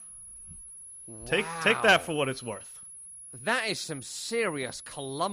Wow. Take, take that for what it's worth. That is some serious